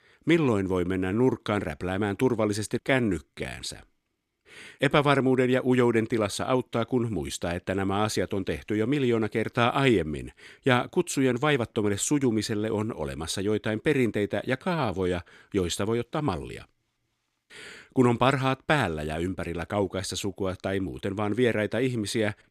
Milloin voi mennä nurkkaan räpläämään turvallisesti kännykkäänsä? Epävarmuuden ja ujouden tilassa auttaa, kun muistaa, että nämä asiat on tehty jo miljoona kertaa aiemmin, ja kutsujen vaivattomalle sujumiselle on olemassa joitain perinteitä ja kaavoja, joista voi ottaa mallia. Kun on parhaat päällä ja ympärillä kaukaista sukua tai muuten vaan vieraita ihmisiä